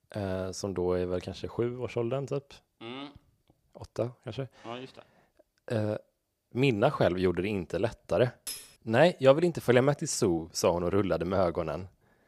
Uh, som då är väl kanske sju års sjuårsåldern, typ. Mm. Åtta, kanske. Ja, uh, Minna själv gjorde det inte lättare. Nej, jag vill inte följa med till zoo, sa hon och rullade med ögonen.